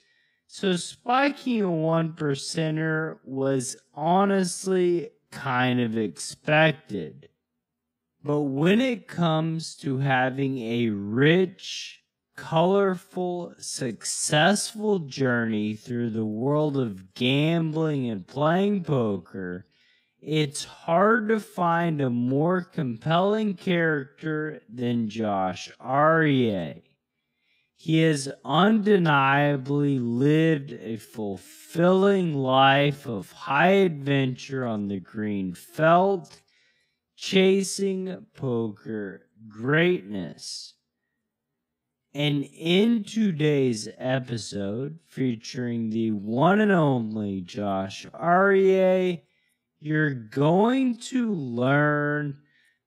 so spiking a 1%er was honestly kind of expected. But when it comes to having a rich, colorful, successful journey through the world of gambling and playing poker, it's hard to find a more compelling character than Josh Aririer. He has undeniably lived a fulfilling life of high adventure on the Green felt, Chasing Poker Greatness. And in today's episode, featuring the one and only Josh Ariel, you're going to learn